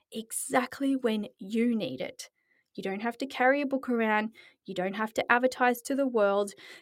exactly when you need it. You don't have to carry a book around. You don't have to advertise to the world